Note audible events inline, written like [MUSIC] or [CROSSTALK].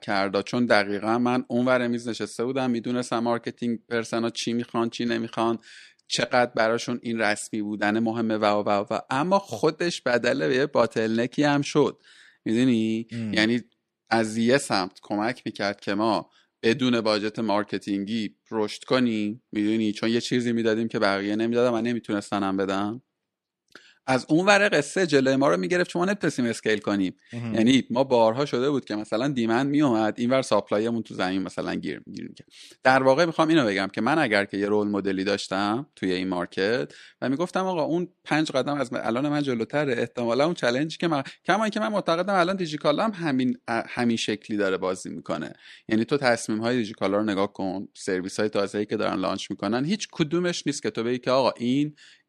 کرد چون دقیقا من اون میز نشسته بودم میدونستم مارکتینگ پرسن چی میخوان چی نمیخوان چقدر براشون این رسمی بودن مهمه و و, و و و اما خودش بدل به یه باتلنکی هم شد میدونی یعنی از یه سمت کمک میکرد که ما بدون باجت مارکتینگی رشد کنیم میدونی چون یه چیزی میدادیم که بقیه نمیدادم و نمیتونستنم بدم از اون ور قصه جلوی ما رو میگرفت چون ما نت اسکیل کنیم [APPLAUSE] یعنی ما بارها شده بود که مثلا دیمند می اومد این ور سپلایمون تو زمین مثلا گیر میگیر می در واقع میخوام اینو بگم که من اگر که یه رول مدلی داشتم توی این مارکت و میگفتم آقا اون پنج قدم از الان من جلوتر احتمالا اون چالنجی که من کما که من معتقدم الان دیجیکال هم همین همین شکلی داره بازی میکنه یعنی تو تصمیم های دیجیکالا ها رو نگاه کن سرویس های تازه‌ای که دارن لانچ میکنن هیچ کدومش نیست که تو بگی که آقا این